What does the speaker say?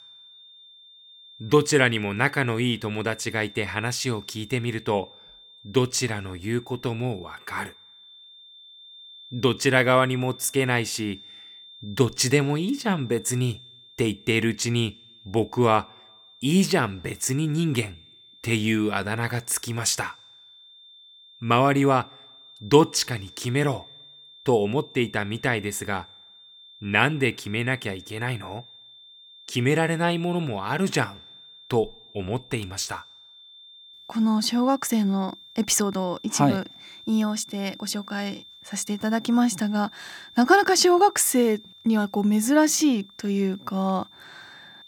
どちらにも仲のいい友達がいて話を聞いてみるとどちらの言うこともわかるどちら側にもつけないしどっちでもいいじゃん別にって言っているうちに僕はいいじゃん別に人間っていうあだ名がつきました周りはどっちかに決めろと思っていたみたいですがなんで決めなきゃいけないの決められないものもあるじゃんと思っていました。この小学生のエピソードを一部引用してご紹介させていただきましたが。はい、なかなか小学生にはこう珍しいというか